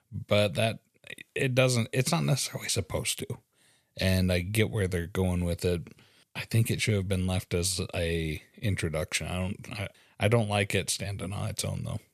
but that it doesn't it's not necessarily supposed to and i get where they're going with it i think it should have been left as a introduction i don't i, I don't like it standing on its own though